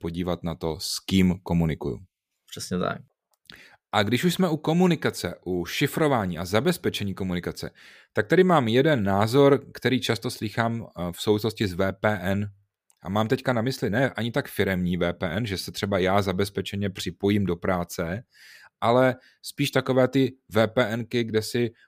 na to, s kým komunikuju. Přesně tak. A když už jsme u komunikace, u šifrování a zabezpečení komunikace, tak tady mám jeden názor, který často slychám v souvislosti s VPN. A mám teďka na mysli ne ani tak firemní VPN, že se třeba já zabezpečeně připojím do práce, ale spíš takové ty VPNky, kde si